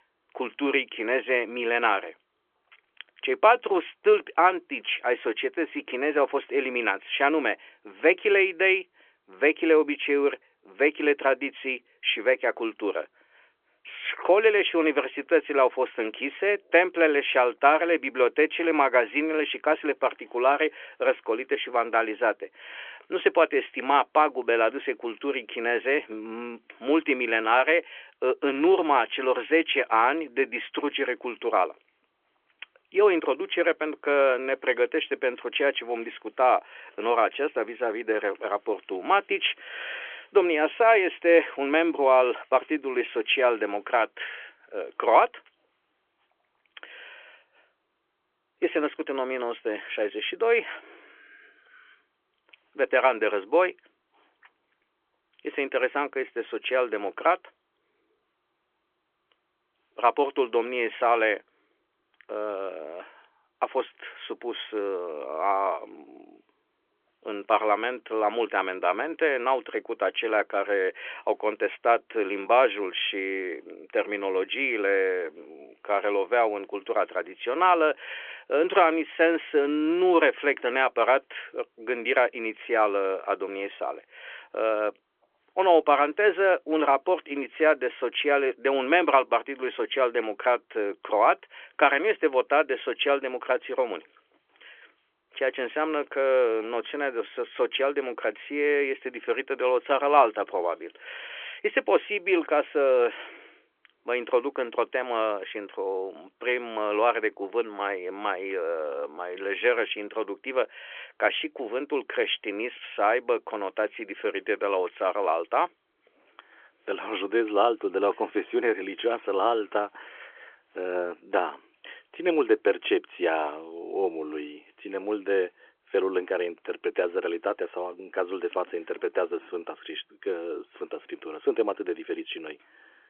culturii chineze milenare. Cei patru stâlpi antici ai societății chineze au fost eliminați, și anume vechile idei, vechile obiceiuri, vechile tradiții și vechea cultură. Școlele și universitățile au fost închise, templele și altarele, bibliotecile, magazinele și casele particulare răscolite și vandalizate. Nu se poate estima pagubele aduse culturii chineze multimilenare în urma celor 10 ani de distrugere culturală. E o introducere pentru că ne pregătește pentru ceea ce vom discuta în ora aceasta, vis-a-vis de raportul Matici. Domnia sa este un membru al Partidului Social Democrat uh, Croat. Este născut în 1962, veteran de război. Este interesant că este social democrat. Raportul domniei sale uh, a fost supus uh, a în Parlament la multe amendamente, n-au trecut acelea care au contestat limbajul și terminologiile care loveau în cultura tradițională, într-un anumit sens nu reflectă neapărat gândirea inițială a domniei sale. O nouă paranteză, un raport inițiat de, sociali, de un membru al Partidului Social-Democrat Croat, care nu este votat de social democrații români. Ceea ce înseamnă că noțiunea de social-democrație este diferită de la o țară la alta, probabil. Este posibil ca să vă introduc într-o temă și într-o primă luare de cuvânt mai, mai, mai lejeră și introductivă ca și cuvântul creștinism să aibă conotații diferite de la o țară la alta? De la un județ la altul, de la o confesiune religioasă la alta, da... Ține mult de percepția omului, ține mult de felul în care interpretează realitatea sau, în cazul de față, interpretează Sfânta Scriptură. Suntem atât de diferiți și noi,